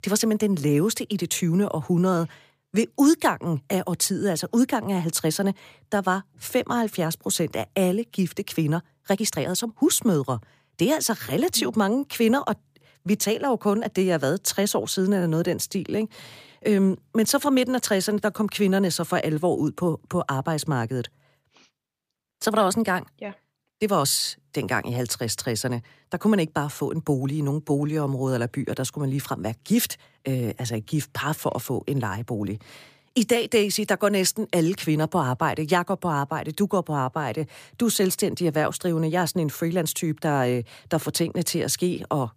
det var simpelthen den laveste i det 20. århundrede. Ved udgangen af årtiet, altså udgangen af 50'erne, der var 75 procent af alle gifte kvinder registreret som husmødre. Det er altså relativt mange kvinder, og vi taler jo kun, at det er været 60 år siden, eller noget af den stil, ikke? Øhm, Men så fra midten af 60'erne, der kom kvinderne så for alvor ud på, på arbejdsmarkedet. Så var der også en gang. Ja. Det var også dengang i 50'erne. 60erne Der kunne man ikke bare få en bolig i nogle boligområder eller byer. Der skulle man lige frem være gift, øh, altså gift par for at få en lejebolig. I dag, Daisy, der går næsten alle kvinder på arbejde. Jeg går på arbejde, du går på arbejde. Du er selvstændig erhvervsdrivende. Jeg er sådan en freelance der, øh, der får tingene til at ske og